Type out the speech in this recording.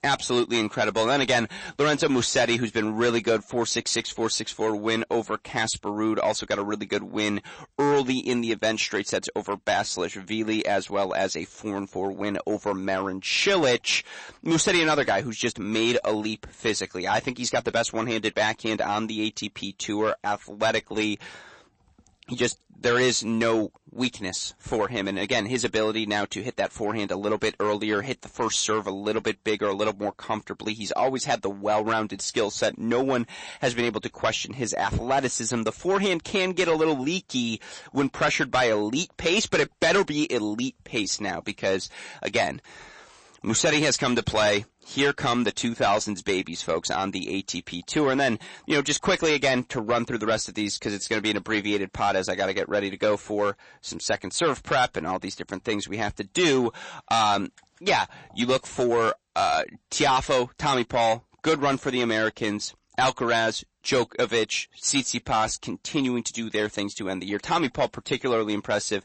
Absolutely incredible. And then again, Lorenzo Musetti, who's been really good. 4 6 6, 4 6 4 win over Casper Rudd. Also got a really good win early in the event. Straight sets over Basilish Vili, as well as a 4 4 win over Marin Cilic. Musetti, another guy who's just made a leap physically. I think he's got the best one handed backhand on the ATP tour athletically. He just, there is no weakness for him. And again, his ability now to hit that forehand a little bit earlier, hit the first serve a little bit bigger, a little more comfortably. He's always had the well rounded skill set. No one has been able to question his athleticism. The forehand can get a little leaky when pressured by elite pace, but it better be elite pace now because, again, Musetti has come to play. Here come the 2000s babies, folks, on the ATP tour. And then, you know, just quickly again to run through the rest of these because it's going to be an abbreviated pot as I got to get ready to go for some second serve prep and all these different things we have to do. Um, yeah, you look for uh, Tiafo, Tommy Paul, good run for the Americans, Alcaraz. Jokovic, Tsitsipas, continuing to do their things to end the year. Tommy Paul, particularly impressive,